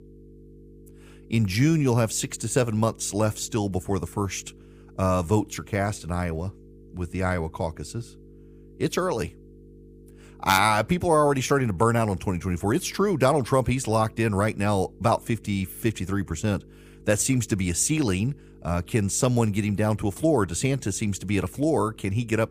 In June, you'll have six to seven months left still before the first uh, votes are cast in Iowa with the Iowa caucuses. It's early. Uh, people are already starting to burn out on 2024. It's true. Donald Trump, he's locked in right now about 50, 53%. That seems to be a ceiling. Uh, can someone get him down to a floor? DeSantis seems to be at a floor. Can he get up